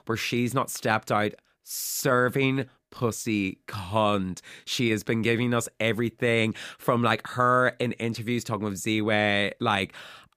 where she's not stepped out serving. Pussy cunt. She has been giving us everything from like her in interviews, talking with Z Way. Like,